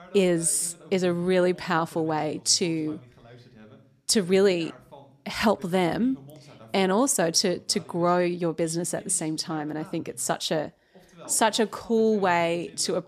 is is a really powerful way to to really help them and also to to grow your business at the same time. And I think it's such a such a cool way to